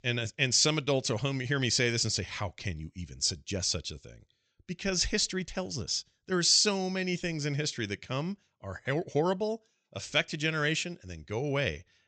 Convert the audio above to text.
and, and some adults will home hear me say this and say how can you even suggest such a thing because history tells us there are so many things in history that come are hor- horrible Affect a generation and then go away.